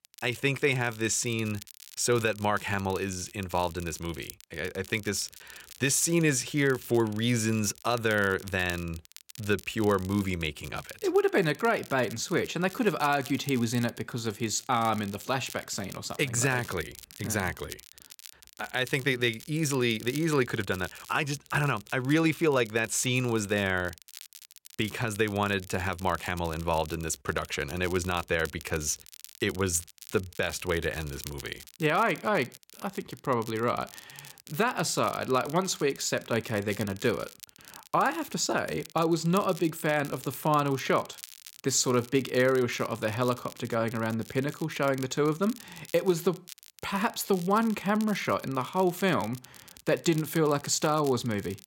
I think they have this scene so that Mark Hamill is involved in this movie. I, I think this this scene is here for reasons other than the pure movie making of it. It would have been a great bait and switch, and they could have argued he was in it because of his arm in the flashback scene or something. Exactly, like. exactly. Yeah. I think they, they easily they easily could have done that. I just I don't know. I really feel like that scene was there because they wanted to have Mark Hamill involved in this production, and it was not there because it was the best way to end this movie. Yeah, I, I I think you're probably right. That aside, like once we accept okay they're going to do it. I have to say I was not a big fan of the final shot. This sort of big aerial shot of the helicopter going around the pinnacle showing the two of them. It was the perhaps the one camera shot in the whole film that didn't feel like a Star Wars